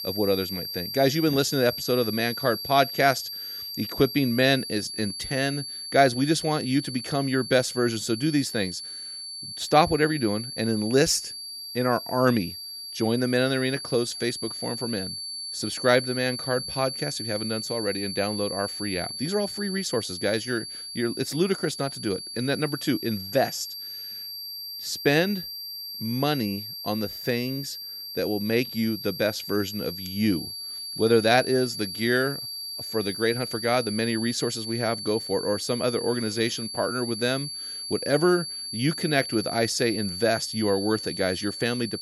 of what others might think. Guys, you've been listening to the episode of the Man Card Podcast. Equipping men is in ten. Guys, we just want you to become your best version. So do these things stop whatever you're doing and enlist in our army join the men in the arena close facebook forum for men subscribe to the man card podcast if you haven't done so already and download our free app these are all free resources guys you're you're it's ludicrous not to do it and that number two invest spend money on the things that will make you the best version of you whether that is the gear for the great hunt for God, the many resources we have, go for it. Or some other organization, partner with them. Whatever you connect with, I say invest. You are worth it, guys. Your family